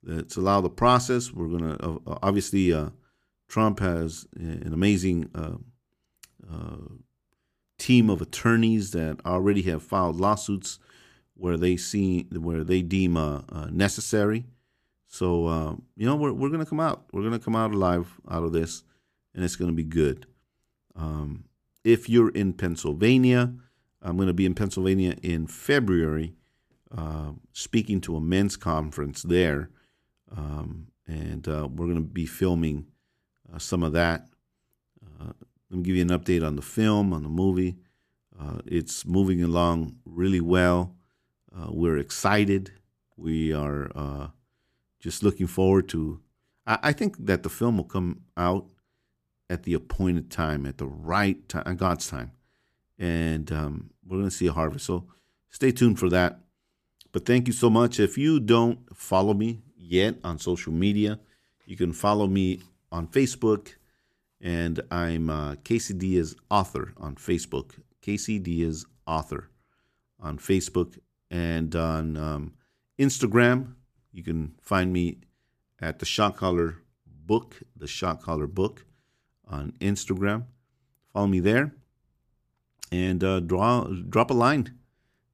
Let's allow the process. We're going to uh, obviously uh, Trump has an amazing. Uh, uh, Team of attorneys that already have filed lawsuits, where they see where they deem uh, uh, necessary. So uh, you know we're we're gonna come out. We're gonna come out alive out of this, and it's gonna be good. Um, if you're in Pennsylvania, I'm gonna be in Pennsylvania in February, uh, speaking to a men's conference there, um, and uh, we're gonna be filming uh, some of that. Uh, let me give you an update on the film on the movie uh, it's moving along really well uh, we're excited we are uh, just looking forward to I, I think that the film will come out at the appointed time at the right time god's time and um, we're going to see a harvest so stay tuned for that but thank you so much if you don't follow me yet on social media you can follow me on facebook and I'm uh, Casey Diaz Author on Facebook. Casey Diaz Author on Facebook and on um, Instagram. You can find me at The Shot Collar Book, The Shot Collar Book on Instagram. Follow me there and uh, draw, drop a line,